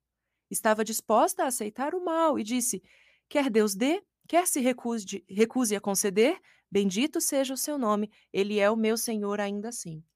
Estava disposta a aceitar o mal, e disse: Quer Deus dê? Quer se recuse, recuse a conceder? Bendito seja o seu nome. Ele é o meu Senhor, ainda assim.